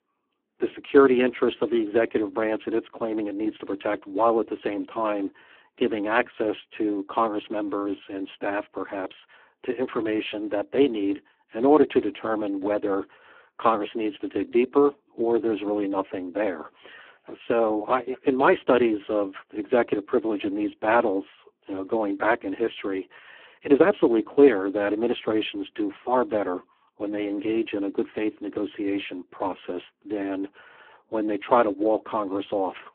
the security interests of the executive branch that it's claiming it needs to protect while at the same time giving access to Congress members and staff, perhaps, to information that they need in order to determine whether Congress needs to dig deeper or there's really nothing there. So, I, in my studies of executive privilege in these battles you know, going back in history, it is absolutely clear that administrations do far better when they engage in a good faith negotiation process than when they try to wall congress off